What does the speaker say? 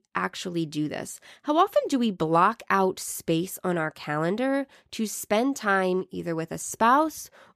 actually do this? How often do we block out space on our calendar to spend time either with a spouse